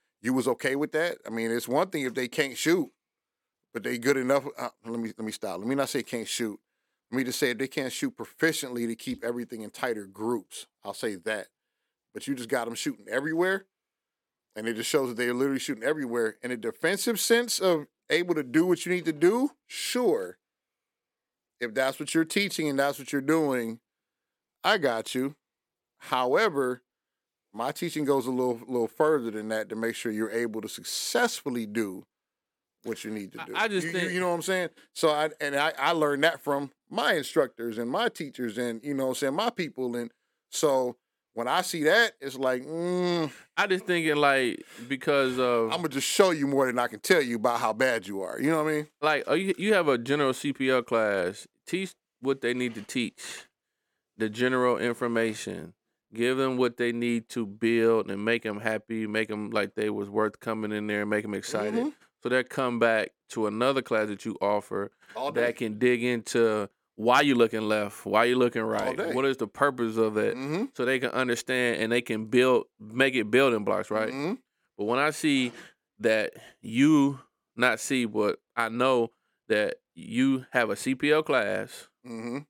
you was okay with that. I mean, it's one thing if they can't shoot, but they good enough. Uh, let me let me stop. Let me not say can't shoot. Let me just say if they can't shoot proficiently to keep everything in tighter groups. I'll say that. But you just got them shooting everywhere. And it just shows that they're literally shooting everywhere in a defensive sense of able to do what you need to do, sure if that's what you're teaching and that's what you're doing, I got you. however, my teaching goes a little little further than that to make sure you're able to successfully do what you need to do I, I just you, think- you, you know what I'm saying so i and i I learned that from my instructors and my teachers and you know what I'm saying my people and so. When I see that, it's like. Mm. I just thinking like because of. I'm gonna just show you more than I can tell you about how bad you are. You know what I mean? Like, you you have a general CPL class. Teach what they need to teach, the general information. Give them what they need to build and make them happy. Make them like they was worth coming in there. and Make them excited mm-hmm. so they come back to another class that you offer All that they- can dig into why are you looking left why are you looking right what is the purpose of it mm-hmm. so they can understand and they can build make it building blocks right mm-hmm. but when i see that you not see but i know that you have a cpl class